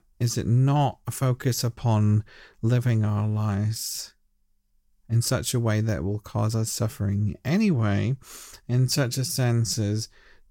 is it not a focus upon living our lives in such a way that it will cause us suffering anyway? In such a sense as.